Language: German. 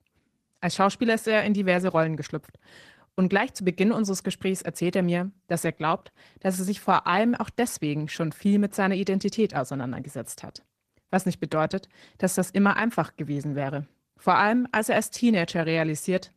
Als Schauspieler ist er in diverse Rollen geschlüpft. Und gleich zu Beginn unseres Gesprächs erzählt er mir, dass er glaubt, dass er sich vor allem auch deswegen schon viel mit seiner Identität auseinandergesetzt hat. Was nicht bedeutet, dass das immer einfach gewesen wäre. Vor allem, als er als Teenager realisiert,